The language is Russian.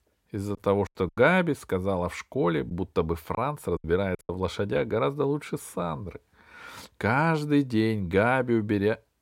из-за того, что Габи сказала в школе, будто бы Франц разбирается в лошадях гораздо лучше Сандры. Каждый день Габи уверя...